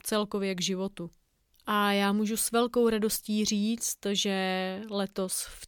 celkově k životu. A já můžu s velkou radostí říct, že letos v